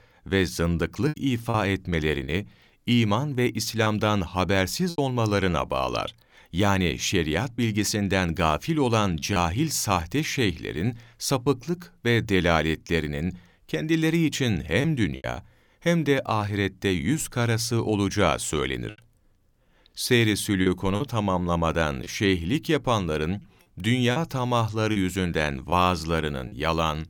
ve zındıklık ifa etmelerini iman ve İslam'dan habersiz olmalarına bağlar. Yani şeriat bilgisinden gafil olan cahil sahte şeyhlerin sapıklık ve delaletlerinin kendileri için hem dünya hem de ahirette yüz karası olacağı söylenir seyri Sülükon'u tamamlamadan şeyhlik yapanların, dünya tamahları yüzünden vaazlarının yalan,